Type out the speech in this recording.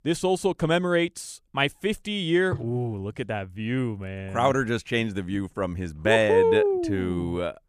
This also commemorates my fifty year. Ooh, look at that view, man. Crowder just changed the view from his bed Woo-hoo! to uh,